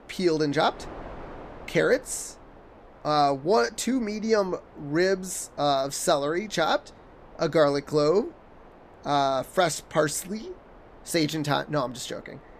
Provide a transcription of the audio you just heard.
peeled and chopped carrots uh one two medium ribs of celery chopped a garlic clove uh fresh parsley sage and thyme no i'm just joking